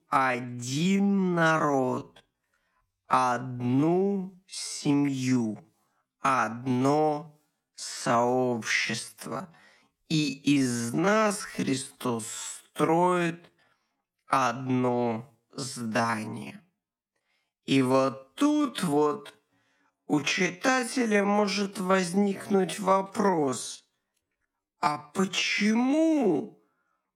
один народ, одну семью, одно сообщество, и из нас Христос строит одно здание. И вот тут-вот у читателя может возникнуть вопрос, а почему?